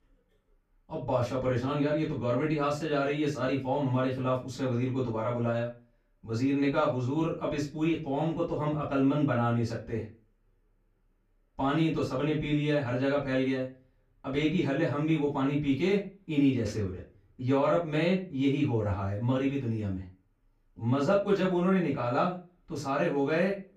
اب بادشاہ پریشان یار یہ تو گورنمنٹ ہی ہاتھ سے جا رہی ہے ساری قوم ہمارے خلاف اس نے وزیر کو دوبارہ بلایا وزیر نے کہا حضور اب اس پوری قوم کو تو ہم اقل مند بنا نہیں سکتے پانی تو سب نے پی لیا ہے ہر جگہ پھیل گیا ہے اب ایک ہی حل ہے ہم بھی وہ پانی پی کے انہی جیسے ہو جائے یورپ میں یہی ہو رہا ہے مغربی دنیا میں مذہب کو جب انہوں نے نکالا تو سارے ہو گئے